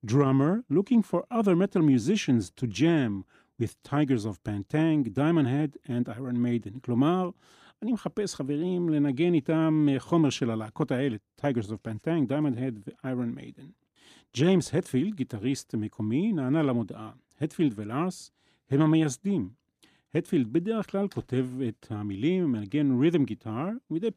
Drummer looking for other metal musicians to jam with Tigers of Pantang, Diamond Head and Iron Maiden. כלומר, אני מחפש חברים לנגן איתם חומר של הלהקות האלה, Tigers of Pantang, Diamond Head ו-Iron Maiden. ג'יימס הטפילד, גיטריסט מקומי, נענה למודעה. הטפילד ולארס הם המייסדים. הטפילד בדרך כלל כותב את המילים, מנגן rhythm guitar, ומדי